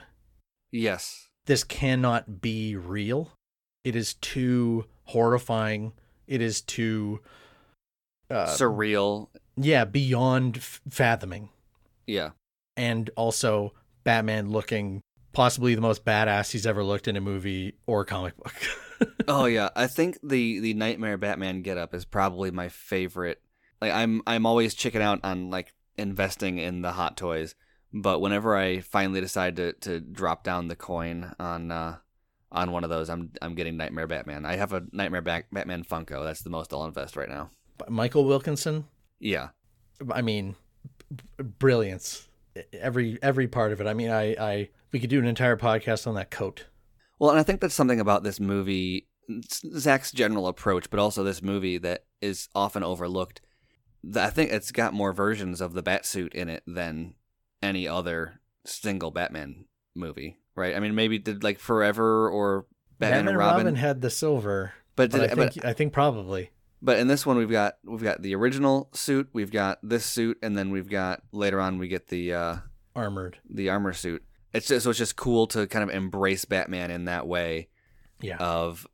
yes this cannot be real. It is too horrifying. It is too uh, surreal. Yeah, beyond f- fathoming. Yeah, and also Batman looking possibly the most badass he's ever looked in a movie or a comic book. oh yeah, I think the, the Nightmare Batman getup is probably my favorite. Like I'm I'm always checking out on like investing in the hot toys. But whenever I finally decide to, to drop down the coin on uh, on one of those, I'm I'm getting Nightmare Batman. I have a Nightmare Batman Funko. That's the most I'll invest right now. Michael Wilkinson. Yeah, I mean b- brilliance. Every every part of it. I mean, I, I we could do an entire podcast on that coat. Well, and I think that's something about this movie, Zach's general approach, but also this movie that is often overlooked. I think it's got more versions of the bat suit in it than any other single batman movie right i mean maybe did like forever or batman, batman and, robin. and robin had the silver but, but did I, it, think, but, I think probably but in this one we've got we've got the original suit we've got this suit and then we've got later on we get the uh, armored the armor suit it's just so it's just cool to kind of embrace batman in that way yeah of